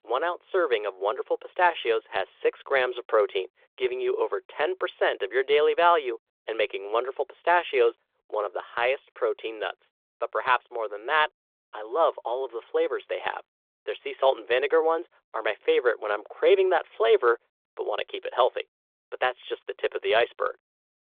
one ounce serving of wonderful pistachios has six grams of protein, giving you over 10% of your daily value and making wonderful pistachios one of the highest protein nuts. But perhaps more than that, I love all of the flavors they have. Their sea salt and vinegar ones are my favorite when I'm craving that flavor, but want to keep it healthy. But that's just the tip of the iceberg.